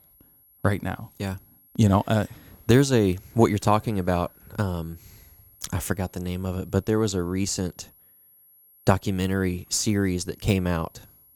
right now? Yeah. You know, uh, there's a, what you're talking about, um, I forgot the name of it, but there was a recent documentary series that came out